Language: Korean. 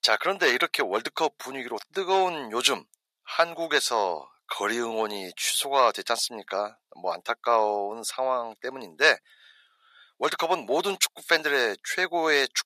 자 그런데 이렇게 월드컵 분위기로 뜨거운 요즘 한국에서 거리 응원이 취소가 됐지 않습니까? 뭐 안타까운 상황 때문인데, 월드컵은 모든 축구 팬들의 최고의